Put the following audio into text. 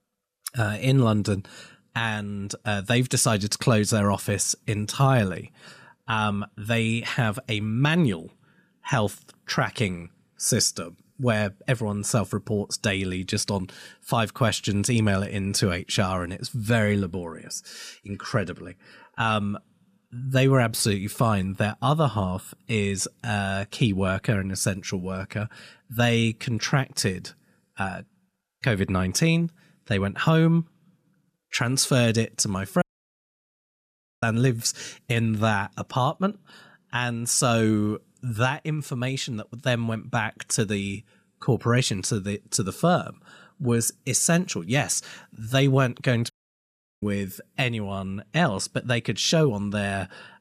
in London. And uh, they've decided to close their office entirely. Um, they have a manual health tracking system where everyone self-reports daily just on five questions, email it into HR, and it's very laborious, incredibly. Um, they were absolutely fine. Their other half is a key worker and essential worker. They contracted uh, COVID-19. They went home. Transferred it to my friend, and lives in that apartment, and so that information that then went back to the corporation to the to the firm was essential. Yes, they weren't going to with anyone else, but they could show on their